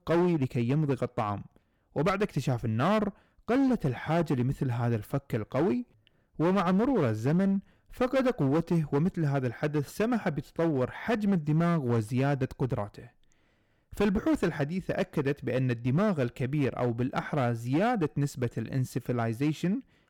قوي لكي يمضغ الطعام وبعد اكتشاف النار قلت الحاجة لمثل هذا الفك القوي ومع مرور الزمن فقد قوته ومثل هذا الحدث سمح بتطور حجم الدماغ وزيادة قدراته فالبحوث الحديثة أكدت بأن الدماغ الكبير أو بالأحرى زيادة نسبة الانسفلايزيشن